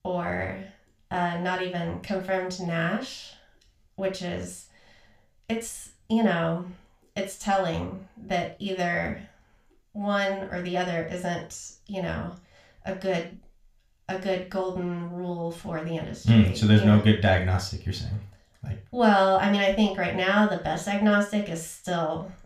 or uh, not even confirmed nash which is it's you know it's telling that either one or the other isn't you know a good a good golden rule for the industry mm. so there's no know? good diagnostic you're saying like well i mean i think right now the best diagnostic is still